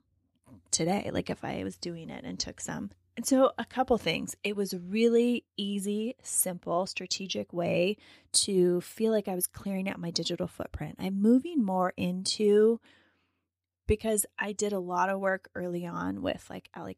today. Like if I was doing it and took some. And so, a couple things. It was really easy, simple, strategic way to feel like I was clearing out my digital footprint. I'm moving more into because I did a lot of work early on with like Ali